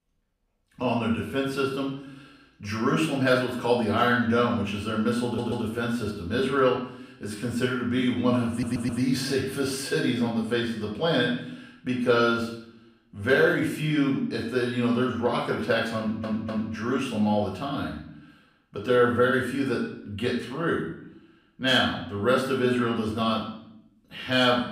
on their defense system. Jerusalem has what's called the Iron Dome, which is their missile defense system. Israel is considered to be one of the safest cities on the face of the planet because very few, if they, you know there's rocket attacks on Jerusalem all the time, but there are very few that get through. Now the rest of Israel does not have